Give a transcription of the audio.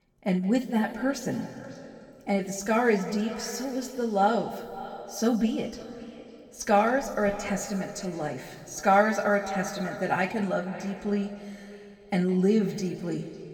And with that person. And if the scar is deep, so was the love. So be it. Scars are a testament to life. Scars are a testament that I can love deeply and live deeply